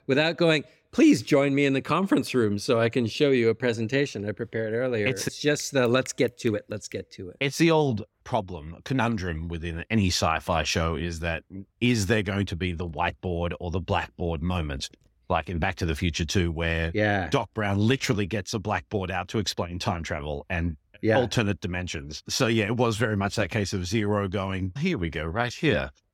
without going, please join me in the conference room so I can show you a presentation I prepared earlier. It's, it's just the let's get to it. Let's get to it. It's the old problem, conundrum within any sci-fi show is that is there going to be the whiteboard or the blackboard moment, like in Back to the Future 2, where yeah. Doc Brown literally gets a blackboard out to explain time travel and yeah. alternate dimensions. So yeah, it was very much that case of zero going, here we go, right here.